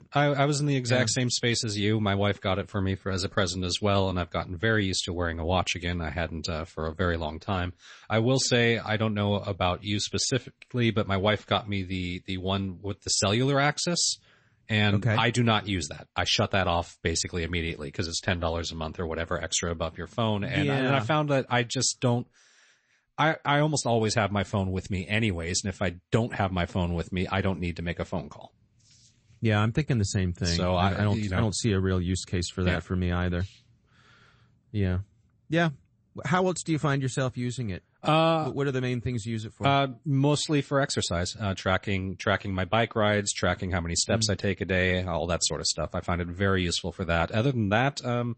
it. I, I was in the exact yeah. same space as you. My wife got it for me for, as a present as well, and I've gotten very used to wearing a watch again. I hadn't uh, for a very long time. I will say, I don't know about you specifically, but my wife got me the the one with the cellular access, and okay. I do not use that. I shut that off basically immediately because it's ten dollars a month or whatever extra above your phone, and, yeah. I, and I found that I just don't. I, I almost always have my phone with me, anyways, and if I don't have my phone with me, I don't need to make a phone call. Yeah, I'm thinking the same thing. So I don't I don't, I don't see a real use case for that yeah. for me either. Yeah, yeah. How else do you find yourself using it? Uh, what are the main things you use it for? Uh, mostly for exercise uh, tracking. Tracking my bike rides, tracking how many steps mm-hmm. I take a day, all that sort of stuff. I find it very useful for that. Other than that, um,